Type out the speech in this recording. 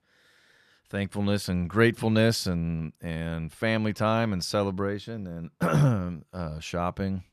thankfulness and gratefulness and and family time and celebration and uh, shopping.